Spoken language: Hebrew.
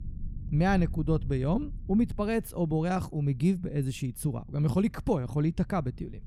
100 נקודות ביום, הוא מתפרץ או בורח הוא מגיב באיזושהי צורה. הוא גם יכול לקפוא, יכול להיתקע בטיולים.